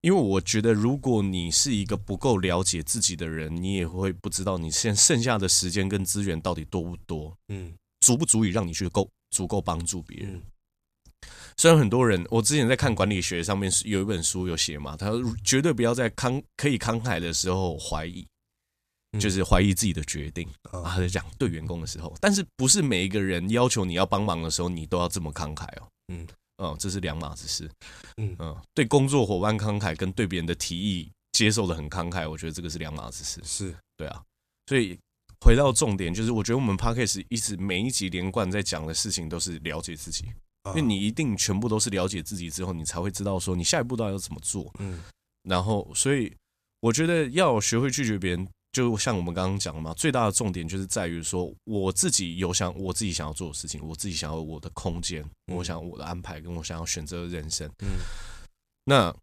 因为我觉得如果你是一个不够了解自己的人，你也会不知道你现在剩下的时间跟资源到底多不多，嗯，足不足以让你去够足够帮助别人。嗯虽然很多人，我之前在看管理学上面有一本书有写嘛，他说绝对不要在慷可以慷慨的时候怀疑、嗯，就是怀疑自己的决定。嗯啊、他在讲对员工的时候，但是不是每一个人要求你要帮忙的时候，你都要这么慷慨哦、喔。嗯，哦、嗯，这是两码子事。嗯,嗯对工作伙伴慷慨,慨跟对别人的提议接受的很慷慨，我觉得这个是两码子事。是，对啊。所以回到重点，就是我觉得我们 podcast 一直每一集连贯在讲的事情，都是了解自己。因为你一定全部都是了解自己之后，你才会知道说你下一步到底要怎么做。嗯，然后所以我觉得要学会拒绝别人，就像我们刚刚讲的嘛，最大的重点就是在于说我自己有想我自己想要做的事情，我自己想要我的空间，我想我的安排，跟我想要选择人生。嗯，那